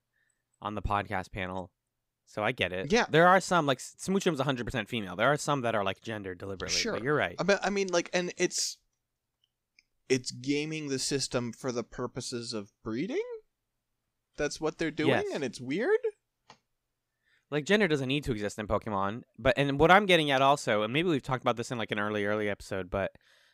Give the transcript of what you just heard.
on the podcast panel so i get it yeah there are some like smoochums 100% female there are some that are like gendered deliberately sure but you're right i mean like and it's it's gaming the system for the purposes of breeding that's what they're doing yes. and it's weird like gender doesn't need to exist in pokemon but and what i'm getting at also and maybe we've talked about this in like an early early episode but